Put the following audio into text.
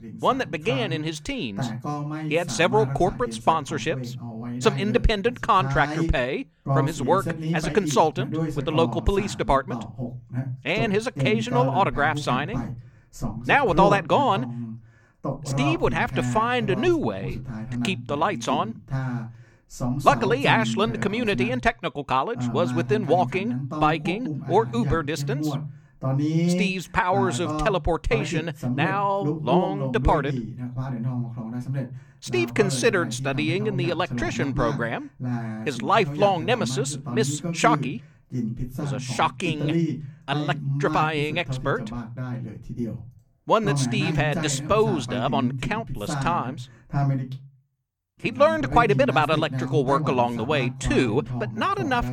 one that began in his teens. He had several corporate sponsorships, some independent contractor pay from his work as a consultant with the local police department, and his occasional autograph signing. Now, with all that gone, Steve would have to find a new way to keep the lights on. Luckily, Ashland Community and Technical College was within walking, biking, or Uber distance. Steve's powers of teleportation, now long departed, Steve considered studying in the electrician program. His lifelong nemesis, Miss Shocky, was a shocking, electrifying expert, one that Steve had disposed of on countless times. He'd learned quite a bit about electrical work along the way, too, but not enough